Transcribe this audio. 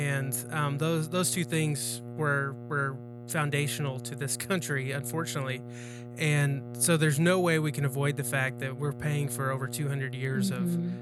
um those those two things were were foundational to this country unfortunately and so there's no way we can avoid the fact that we're paying for over 200 years